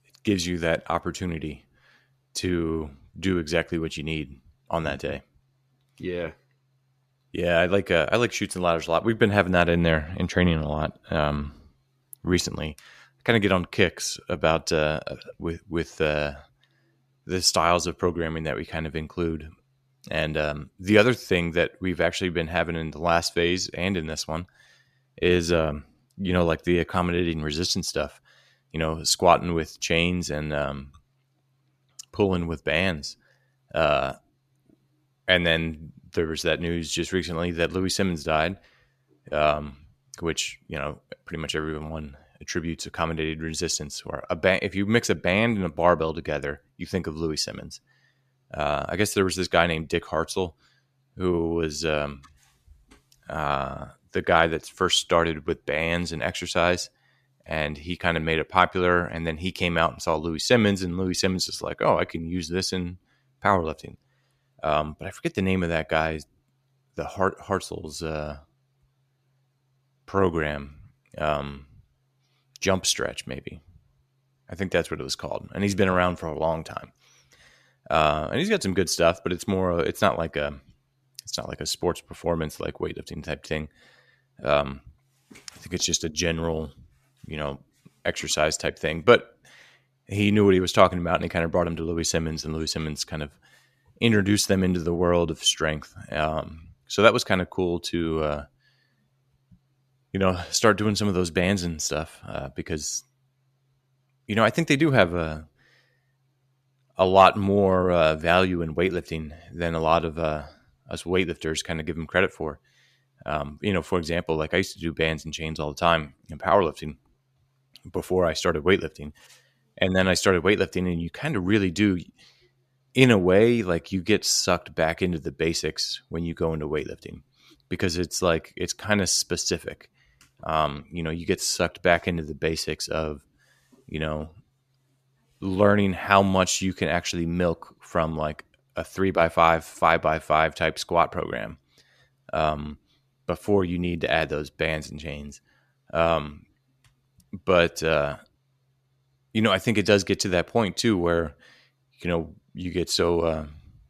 it gives you that opportunity to do exactly what you need. On that day. Yeah. Yeah. I like, uh, I like shoots and ladders a lot. We've been having that in there in training a lot, um, recently. Kind of get on kicks about, uh, with, with, uh, the styles of programming that we kind of include. And, um, the other thing that we've actually been having in the last phase and in this one is, um, you know, like the accommodating resistance stuff, you know, squatting with chains and, um, pulling with bands. Uh, and then there was that news just recently that Louis Simmons died, um, which you know pretty much everyone attributes accommodated resistance. Or a band. if you mix a band and a barbell together, you think of Louis Simmons. Uh, I guess there was this guy named Dick Hartzell, who was um, uh, the guy that first started with bands and exercise, and he kind of made it popular. And then he came out and saw Louis Simmons, and Louis Simmons is like, "Oh, I can use this in powerlifting." Um, but I forget the name of that guy, the Hart Hartles uh, program um, jump stretch maybe I think that's what it was called and he's been around for a long time uh, and he's got some good stuff but it's more it's not like a it's not like a sports performance like weightlifting type thing um, I think it's just a general you know exercise type thing but he knew what he was talking about and he kind of brought him to Louis Simmons and Louis Simmons kind of. Introduce them into the world of strength. Um, so that was kind of cool to, uh, you know, start doing some of those bands and stuff uh, because, you know, I think they do have a a lot more uh, value in weightlifting than a lot of uh, us weightlifters kind of give them credit for. Um, you know, for example, like I used to do bands and chains all the time in powerlifting before I started weightlifting, and then I started weightlifting, and you kind of really do. In a way, like you get sucked back into the basics when you go into weightlifting because it's like it's kind of specific. Um, you know, you get sucked back into the basics of you know learning how much you can actually milk from like a three by five, five by five type squat program. Um, before you need to add those bands and chains. Um, but uh, you know, I think it does get to that point too where you know. You get so uh,